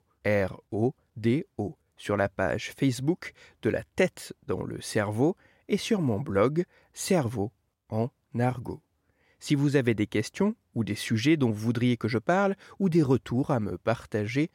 R-O-D-O, sur la page Facebook de la tête dans le cerveau et sur mon blog Cerveau en argot Si vous avez des questions, ou des sujets dont vous voudriez que je parle, ou des retours à me partager,